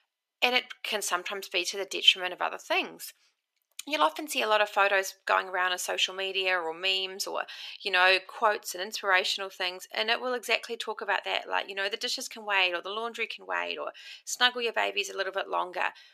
And it can sometimes be to the detriment of other things. You'll often see a lot of photos going around on social media or memes or, you know, quotes and inspirational things. And it will exactly talk about that. Like, you know, the dishes can wait or the laundry can wait or snuggle your babies a little bit longer